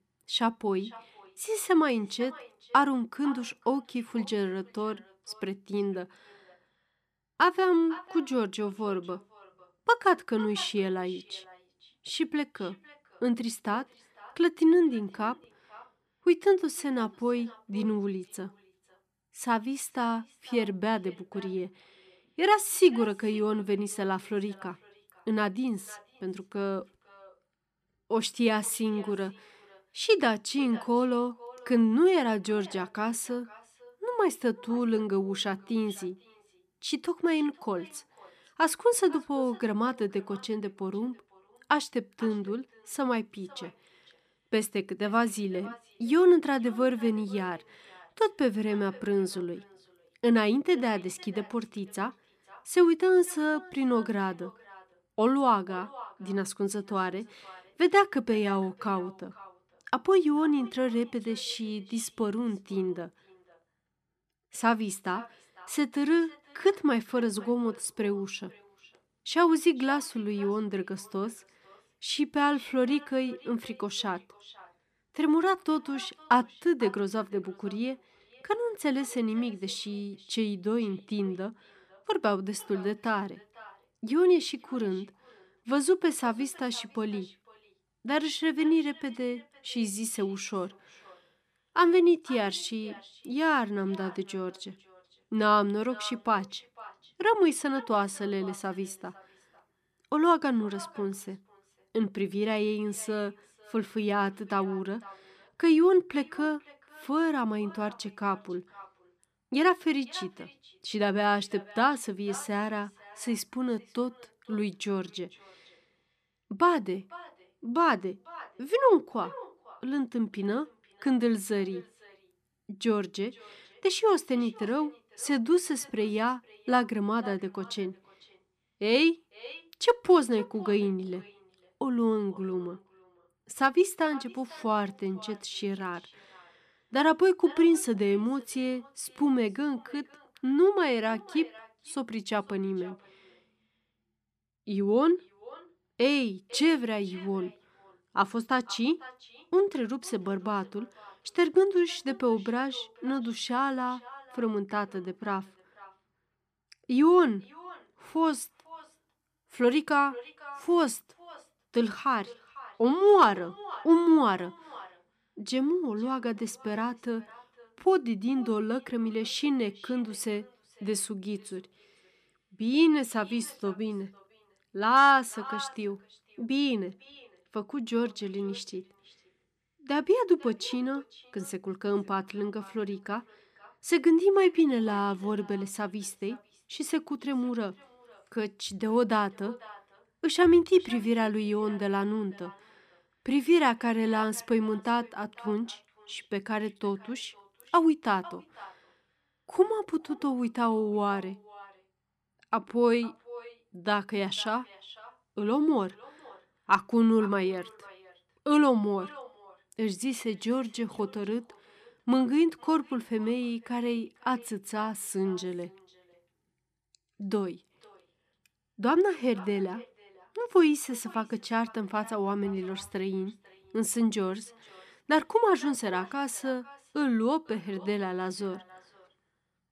și apoi zise mai încet, aruncându-și ochii fulgerători spre tindă. Aveam cu George o vorbă. Păcat că nu-i și el aici. Și plecă, întristat, clătinând din cap, uitându-se înapoi din uliță. Savista fierbea de bucurie. Era sigură că Ion venise la Florica, în adins, pentru că o știa singură. Și de în încolo, când nu era George acasă, nu mai stă lângă ușa tinzii, ci tocmai în colț, ascunsă după o grămadă de cocen de porumb, așteptându-l să mai pice. Peste câteva zile, Ion într-adevăr veni iar, tot pe vremea prânzului. Înainte de a deschide portița, se uită însă prin o gradă. O luaga, din ascunzătoare, vedea că pe ea o caută. Apoi Ion intră repede și dispăru în tindă. Savista se târâ cât mai fără zgomot spre ușă și auzi glasul lui Ion drăgăstos și pe al floricăi înfricoșat. Tremura totuși atât de grozav de bucurie că nu înțelese nimic, deși cei doi întindă vorbeau destul de tare. Ion și curând văzu pe Savista și Poli dar își reveni repede și zise ușor. Am venit iar și iar n-am dat de George. N-am noroc și pace. Rămâi sănătoasă, Lele Savista." Oloaga nu răspunse. În privirea ei însă fâlfâia atâta ură că Ion plecă fără a mai întoarce capul. Era fericită și de-abia aștepta să vie seara să-i spună tot lui George. Bade!" Bade, vin un îl întâmpină când îl zări. George, deși ostenit rău, se duse spre ea la grămada de coceni. Ei, ce poți cu găinile?" o luă în glumă. Savista a început foarte încet și rar, dar apoi cuprinsă de emoție, spumegă încât nu mai era chip să o priceapă nimeni. Ion?" Ei, ce vrea Ion? A fost aci? Întrerupse bărbatul, ștergându-și de pe obraj nădușala frământată de praf. Ion, fost, Florica, fost, tâlhari, omoară, omoară! o Gemu o loagă desperată, podidind-o lăcrămile și necându-se de sughițuri. Bine s-a vist-o bine, Lasă că știu. Bine, Făcut George liniștit. De-abia după cină, când se culcă în pat lângă Florica, se gândi mai bine la vorbele savistei și se cutremură, căci deodată își aminti privirea lui Ion de la nuntă, privirea care l-a înspăimântat atunci și pe care totuși a uitat-o. Cum a putut-o uita o oare? Apoi dacă e așa, îl omor. Acum nu-l mai iert. Îl omor, își zise George hotărât, mângâind corpul femeii care-i ațăța sângele. 2. Doamna Herdelea nu voise să facă ceartă în fața oamenilor străini, în Georges, dar cum ajunse acasă, îl luă pe Herdelea la zor.